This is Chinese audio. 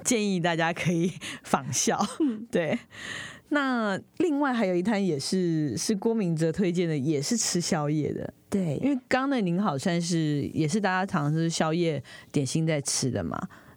建议大家可以仿效，嗯、对。那另外还有一摊也是是郭明哲推荐的，也是吃宵夜的。对，因为刚刚的山“您好像是也是大家常常宵夜点心在吃的嘛，